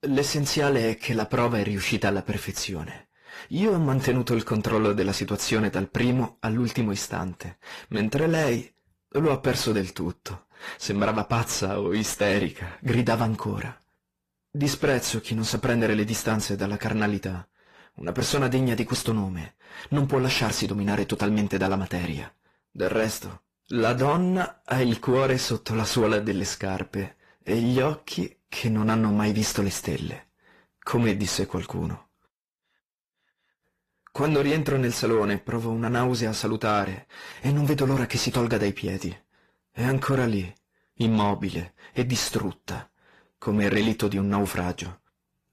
L'essenziale è che la prova è riuscita alla perfezione. Io ho mantenuto il controllo della situazione dal primo all'ultimo istante, mentre lei lo ha perso del tutto. Sembrava pazza o isterica, gridava ancora. Disprezzo chi non sa prendere le distanze dalla carnalità. Una persona degna di questo nome non può lasciarsi dominare totalmente dalla materia. Del resto, la donna ha il cuore sotto la suola delle scarpe e gli occhi che non hanno mai visto le stelle, come disse qualcuno. Quando rientro nel salone provo una nausea a salutare e non vedo l'ora che si tolga dai piedi. È ancora lì, immobile e distrutta, come il relitto di un naufragio.